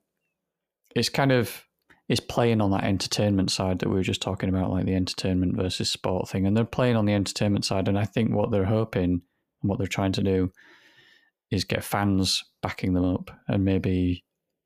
it's kind of is playing on that entertainment side that we were just talking about like the entertainment versus sport thing and they're playing on the entertainment side and I think what they're hoping and what they're trying to do is get fans backing them up and maybe